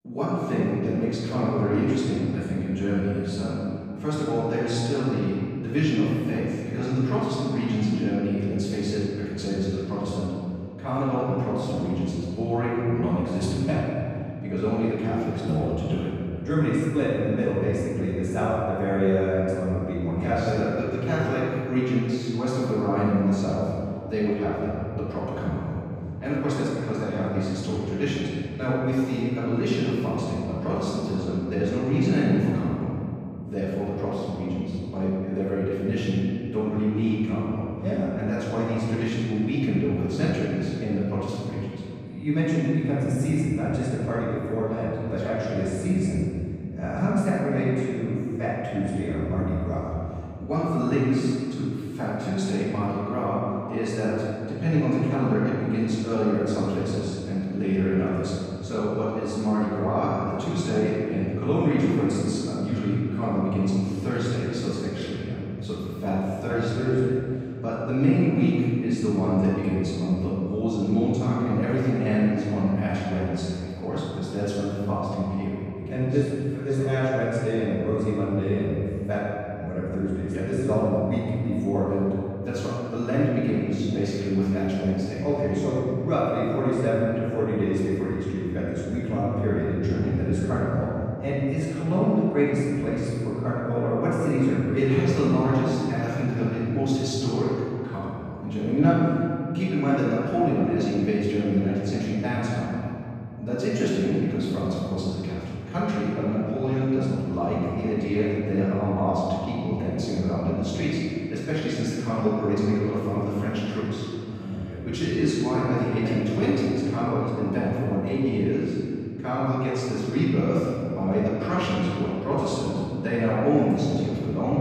One thing that makes Carnival very interesting, I think, in Germany is, um, first of all, there is still the Division of faith, because in the Protestant regions in Germany, let's face it, I can say this as a Protestant Carnival in Protestant regions is boring or non existent because only the Catholics know how to do it. Germany is split in the middle, basically. The South, Bavaria, and so on would be more yes, Catholic. The, the, the Catholic regions, west of the Rhine and in the South, they would have the, the proper Carnival. And of course, that's because they have these historic traditions. Now, with the abolition of fasting by Protestantism, there's no reason anymore for Carnival therefore the protestant regions by their very definition don't really need carnival yeah. and that's why these traditions were weakened over the centuries in the protestant regions you mentioned it becomes a season not just a party before lent but actually a season uh, how does that relate to fat tuesday or mardi gras one of the links to Fat Tuesday, Mardi Gras, is that depending on the calendar, it begins earlier in some places and later in others. So, what is Mardi Gras? The Tuesday in the Cologne region, for instance, um, usually Carnival begins on Thursday. So, it's actually um, sort of a Fat Thursday. Fat Thursday there. There. But the main week is the one that begins on the Rosenmontag, and everything ends on Ash Wednesday, of course, because that's when the fasting period begins. And this, for this so. Ash Wednesday and Rosy Monday and Fat Whatever Thursday, so yeah. this is all in the week before Lent. That's right. The Lent begins basically with Ash Wednesday. Okay, evening. so roughly 47 to 40 days before Easter, you've got this week long period in Germany mm-hmm. that is Carnival. And is Cologne the greatest place for Carnival, or what cities are great? It to has go the to? largest and I think the most historic Carnival in Germany. You now, keep in mind that Napoleon, as he invades Germany in the 19th century, bans Carnival. That's interesting because France, of course, is a Catholic country, but Napoleon does not like the idea that there are masked people dancing around in the streets, especially since the carnival parades make a lot of fun of the French troops. Oh, my goodness. Which is why by the 1820s, carnival has been banned for about eight years. Carnival gets this rebirth by the Prussians, who are Protestant. They now own the city of Cologne,